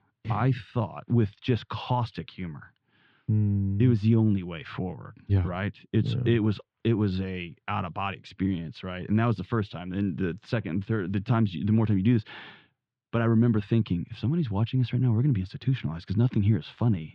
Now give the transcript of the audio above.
I thought with just caustic humor, Mm. it was the only way forward. Yeah, right. It's it was it was Mm. a out of body experience, right? And that was the first time. Then the second, third, the times, the more time you do this. But I remember thinking if somebody's watching us right now, we're gonna be institutionalized because nothing here is funny. And